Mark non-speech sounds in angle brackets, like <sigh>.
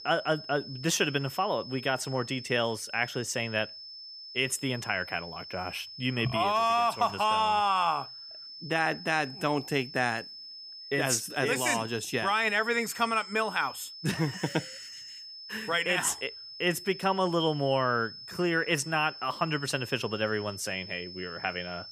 this should have been a follow-up. We got some more details actually saying that it's the entire catalog, Josh. You may be uh-huh. in sort of this film. that that don't take that. It's As a listen, law just yet, Brian. Everything's coming up Millhouse <laughs> right now. It's, it, it's become a little more clear. It's not hundred percent official, but everyone's saying, "Hey, we are having a